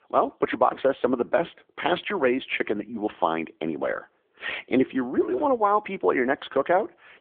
Well, ButcherBox has some of the best pasture-raised chicken that you will find anywhere. And if you really want to wow people at your next cookout,